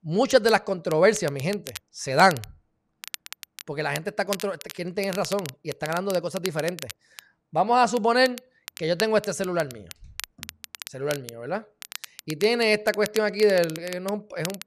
muchas de las controversias mi gente se dan porque la gente está contro- quién tiene razón y están hablando de cosas diferentes vamos a suponer que yo tengo este celular mío celular mío verdad y tiene esta cuestión aquí del eh, no, es un,